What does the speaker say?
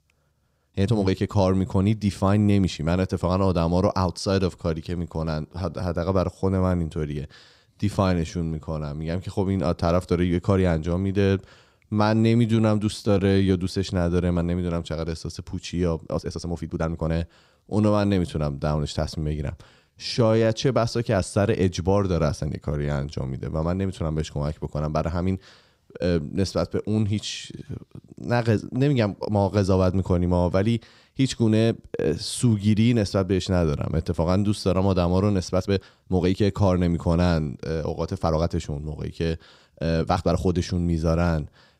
یعنی تو موقعی که کار میکنی دیفاین نمیشی من اتفاقا آدما رو اوتساید اف کاری که میکنن حداقل برای خود من اینطوریه دیفاینشون میکنم میگم که خب این طرف داره یه کاری انجام میده من نمیدونم دوست داره یا دوستش نداره من نمیدونم چقدر احساس پوچی یا احساس مفید بودن میکنه اونو من نمیتونم داونش تصمیم بگیرم شاید چه بس که از سر اجبار داره اصلا یه کاری انجام میده و من نمیتونم بهش کمک بکنم برای همین نسبت به اون هیچ نه غز... نمیگم ما قضاوت میکنیم ولی هیچ گونه سوگیری نسبت بهش ندارم اتفاقا دوست دارم آدما رو نسبت به موقعی که کار نمیکنن اوقات فراغتشون موقعی که وقت برای خودشون میذارن